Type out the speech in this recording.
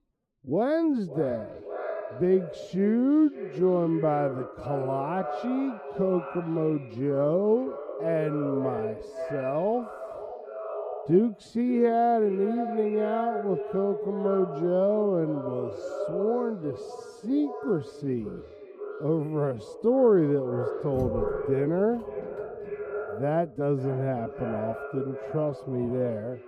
Wednesday. Big Shoot, joined by the Kalachi, Kokomo Joe, and myself. Duke's he had an evening out with Kokomo Joe and was sworn to secrecy over a story that was told at dinner. That doesn't happen often, trust me there.